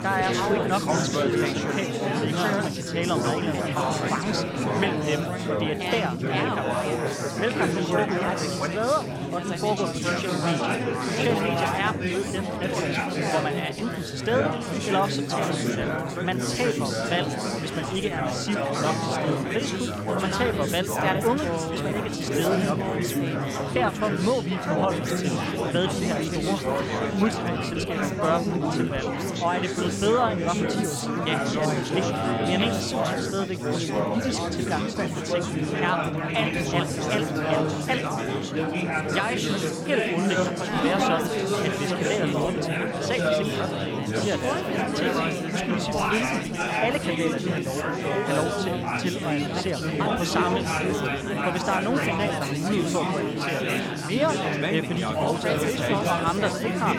Der er sgu ikke nok mennesker, der læser lokalbladet længere, til man kan tale om, at der er en eller anden form for konkurrence mellem dem, og det er der, valgkampen foregår. Valgkampen foregår ude på gader og stræder, og den foregår på de sociale medier. Og de sociale medier er blevet den platform, hvor man er enten til stede, eller også så taber man valg. Man taber valg, hvis man ikke er massivt nok til stede på Facebook, og man taber valg blandt unge, hvis man ikke er til stede nok på Instagram. Derfor må vi forholde os til, hvad de her store multinationale selskaber gør til valg. Og er det blevet bedre, end det var for 10 år siden? Ja, det er det måske. Men jeg mener simpelthen stadigvæk, at vores politiske tilgang til de her ting er alt, alt, alt, alt, alt for blodsøden. Jeg synes helt grundlæggende, at det skulle være sådan, at hvis kandidater lød op til helt basale ting, som at kunne identificere deres identitet, så skulle de selvfølgelig, alle kandidater i det her lov, have lov til at annoncere på samme vilkår. For hvis der er nogle kandidater, der har mulighed for at kunne annoncere væsentligt mere, fordi de får lov til det af Facebook, og andre, der ikke har,